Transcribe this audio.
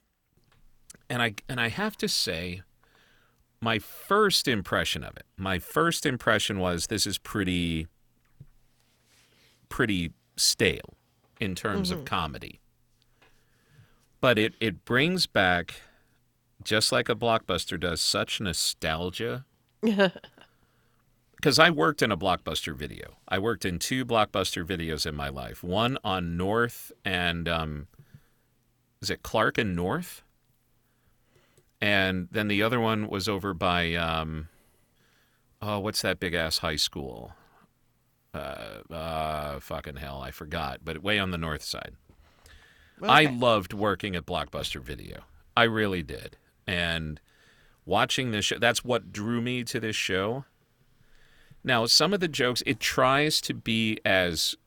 And I and I have to say, my first impression of it, my first impression was, this is pretty, pretty stale, in terms mm-hmm. of comedy. But it it brings back, just like a blockbuster does, such nostalgia. Because I worked in a blockbuster video. I worked in two blockbuster videos in my life. One on North and, um, is it Clark and North? And then the other one was over by, um, oh, what's that big ass high school? Uh, uh, fucking hell, I forgot, but way on the North side. Well, I okay. loved working at Blockbuster Video. I really did. And watching this show, that's what drew me to this show. Now some of the jokes, it tries to be as